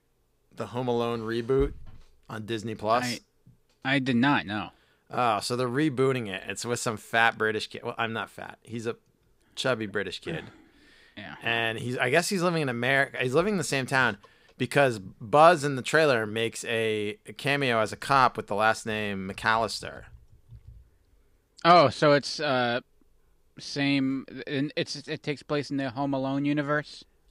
the Home Alone reboot on Disney Plus? I did not know. Oh, so they're rebooting it. It's with some fat British kid. Well, I'm not fat. He's a chubby British kid. Yeah, and he's. I guess he's living in America. He's living in the same town because Buzz in the trailer makes a, a cameo as a cop with the last name McAllister. Oh, so it's uh, same. It's it takes place in the Home Alone